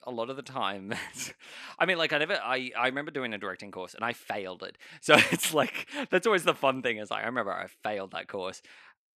a lot of the time I mean, like I never I, I remember doing a directing course and I failed it. So it's like that's always the fun thing is like I remember I failed that course.